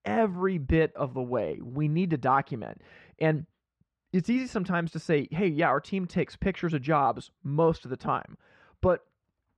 every bit of the way we need to document. And it's easy sometimes to say, hey, yeah, our team takes pictures of jobs most of the time. But